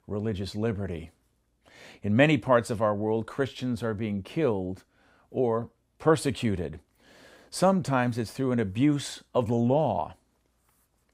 religious liberty. In many parts of our world, Christians are being killed or persecuted. Sometimes it's through an abuse of the law.